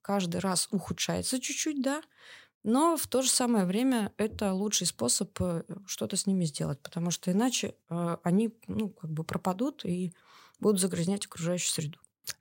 каждый раз ухудшается чуть-чуть да но в то же самое время это лучший способ что-то с ними сделать потому что иначе они ну как бы пропадут и будут загрязнять окружающую среду